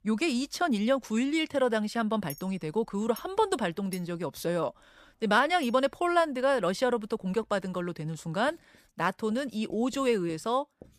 요게 2001년 9.11 테러 당시 한번 발동이 되고 그 후로 한 번도 발동된 적이 없어요. 근데 만약 이번에 폴란드가 러시아로부터 공격받은 걸로 되는 순간, 나토는 이 5조에 의해서